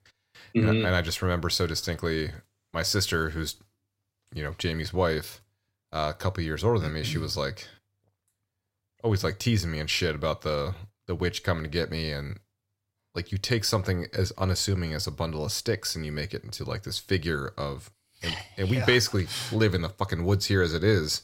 And, and I just remember so distinctly my sister, who's you know Jamie's wife, uh, a couple years older than mm-hmm. me. She was like always like teasing me and shit about the the witch coming to get me and. Like, you take something as unassuming as a bundle of sticks and you make it into like this figure of. And, and yeah. we basically live in the fucking woods here as it is.